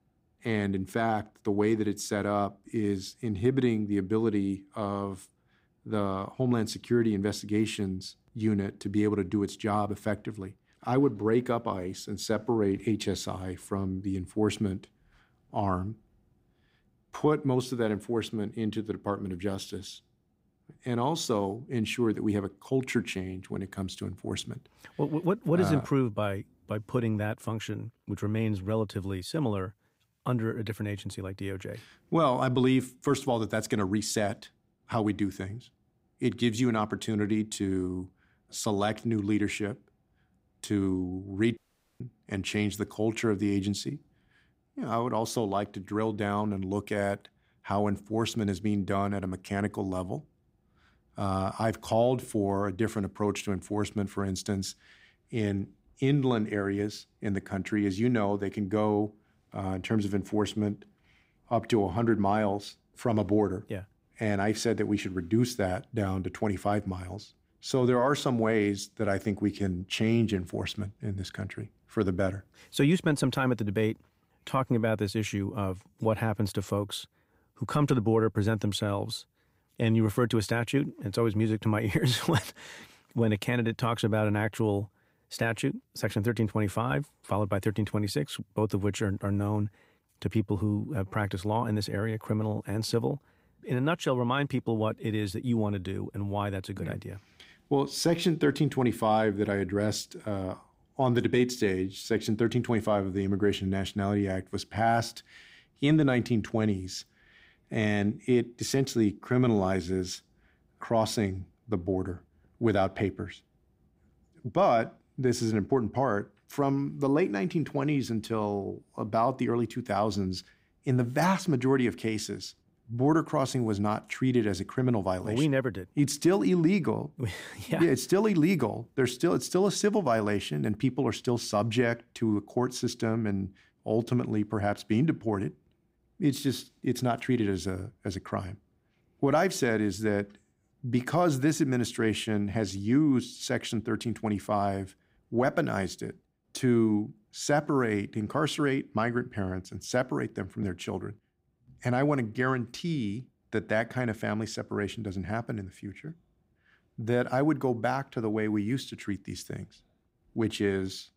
And in fact, the way that it's set up is inhibiting the ability of the Homeland Security Investigations Unit to be able to do its job effectively i would break up ice and separate hsi from the enforcement arm put most of that enforcement into the department of justice and also ensure that we have a culture change when it comes to enforcement well, What what uh, is improved by, by putting that function which remains relatively similar under a different agency like doj well i believe first of all that that's going to reset how we do things it gives you an opportunity to select new leadership to retrain and change the culture of the agency. You know, I would also like to drill down and look at how enforcement is being done at a mechanical level. Uh, I've called for a different approach to enforcement, for instance, in inland areas in the country. As you know, they can go, uh, in terms of enforcement, up to 100 miles from a border. Yeah. And I've said that we should reduce that down to 25 miles so there are some ways that i think we can change enforcement in this country for the better. so you spent some time at the debate talking about this issue of what happens to folks who come to the border, present themselves, and you referred to a statute. And it's always music to my ears when, when a candidate talks about an actual statute, section 1325, followed by 1326, both of which are, are known to people who have practiced law in this area, criminal and civil. in a nutshell, remind people what it is that you want to do and why that's a good yeah. idea. Well, Section 1325 that I addressed uh, on the debate stage, Section 1325 of the Immigration and Nationality Act was passed in the 1920s, and it essentially criminalizes crossing the border without papers. But this is an important part from the late 1920s until about the early 2000s, in the vast majority of cases, Border crossing was not treated as a criminal violation. We never did. It's still illegal. yeah. Yeah, it's still illegal. There's still, it's still a civil violation, and people are still subject to a court system and ultimately perhaps being deported. It's just, it's not treated as a, as a crime. What I've said is that because this administration has used Section 1325, weaponized it to separate, incarcerate migrant parents and separate them from their children. And I want to guarantee that that kind of family separation doesn't happen in the future, that I would go back to the way we used to treat these things, which is